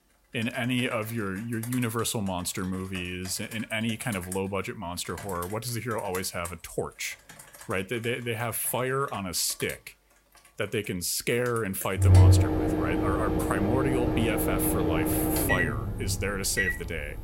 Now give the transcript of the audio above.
in any of your your universal monster movies in any kind of low budget monster horror, what does the hero always have a torch, right They, they have fire on a stick that they can scare and fight the monster with, right our, our primordial BFF for life fire is there to save the day.